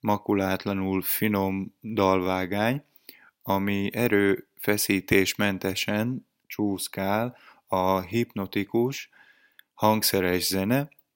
makulátlanul finom dalvágány, ami erőfeszítésmentesen csúszkál a hipnotikus, hangszeres zene